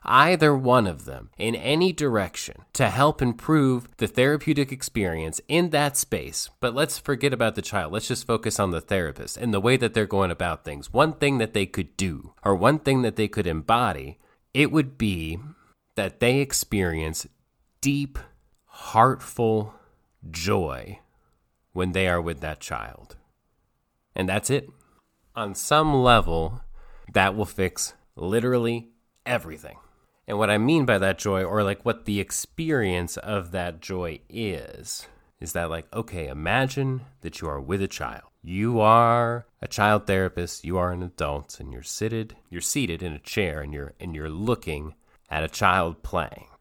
either one of them in any direction to help improve the therapeutic experience in that space but let's forget about the child let's just focus on the therapist and the way that they're going about things one thing that they could do or one thing that they could embody it would be that they experience deep heartful joy when they are with that child and that's it on some level that will fix literally everything and what i mean by that joy or like what the experience of that joy is is that like okay imagine that you are with a child you are a child therapist you are an adult and you're seated you're seated in a chair and you're and you're looking at a child playing